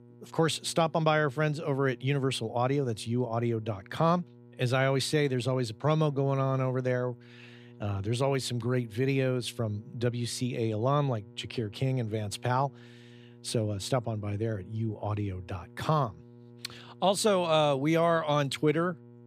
of course, stop on by our friends over at Universal Audio. That's uaudio.com. As I always say, there's always a promo going on over there. Uh, there's always some great videos from wca alum like jakir king and vance powell so uh, stop on by there at uaudio.com also uh, we are on twitter